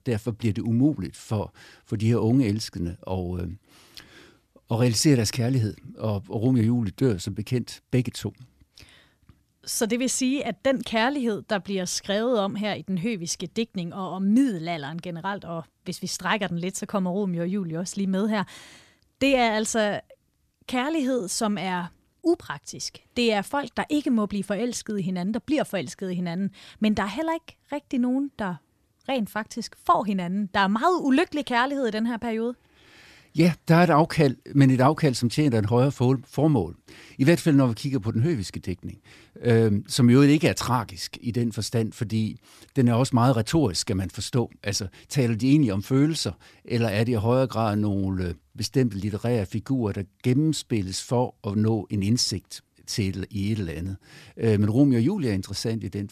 derfor bliver det umuligt for, for de her unge elskende og, øh, at realisere deres kærlighed. Og, og Rom og Julie dør, som bekendt, begge to. Så det vil sige, at den kærlighed, der bliver skrevet om her i den høviske digtning, og om middelalderen generelt, og hvis vi strækker den lidt, så kommer Romeo og Julie også lige med her, det er altså kærlighed, som er upraktisk. Det er folk, der ikke må blive forelsket i hinanden, der bliver forelsket i hinanden. Men der er heller ikke rigtig nogen, der rent faktisk får hinanden. Der er meget ulykkelig kærlighed i den her periode. Ja, der er et afkald, men et afkald, som tjener et højere formål. I hvert fald, når vi kigger på den høviske dækning, øh, som jo ikke er tragisk i den forstand, fordi den er også meget retorisk, skal man forstå. Altså, taler de egentlig om følelser, eller er det i højere grad nogle bestemte litterære figurer, der gennemspilles for at nå en indsigt til et eller, i et eller andet. Øh, men Romeo og Julia er interessant i den